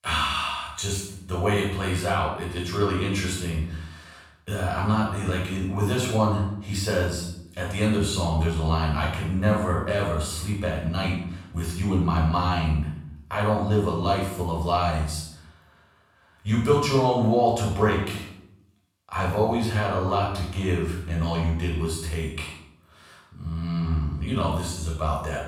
Ah, just the way it plays out, it, it's really interesting. Uh, I'm not like with this one, he says at the end of the song, there's a line I could never, ever sleep at night with you in my mind. I don't live a life full of lies. You built your own wall to break. I've always had a lot to give, and all you did was take. Mm, you know, this is about that